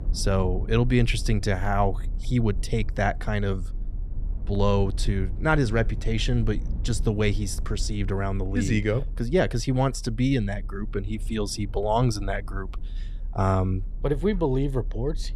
So it'll be interesting to how he would take that kind of blow to not his reputation but just the way he's perceived around the league because yeah because he wants to be in that group and he feels he belongs in that group um but if we believe reports